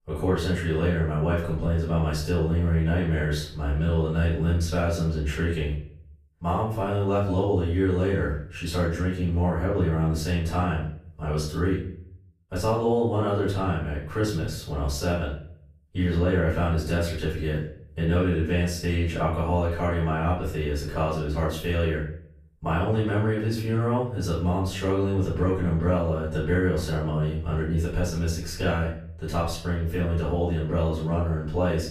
A quarter century later, my wife complains about my still lingering nightmares, my middle of the night limb spasms and shrieking. Mom finally left Lowell a year later. She started drinking more heavily around the same time. I was three. I saw Lowell one other time, at Christmas, when I was seven. Years later, I found his death certificate. It noted advanced stage alcoholic cardiomyopathy as the cause of his heart's failure. My only memory of his funeral is of Mom struggling with a broken umbrella at the burial ceremony underneath a pessimistic sky. The top spring failing to hold the umbrella's runner in place,